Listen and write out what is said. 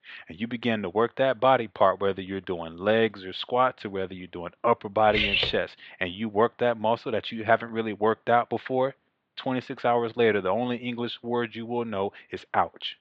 and you begin to work that body part whether you're doing legs or squats or whether you're doing upper body and chest and you work that muscle that you haven't really worked out before 26 hours later the only english word you will know is ouch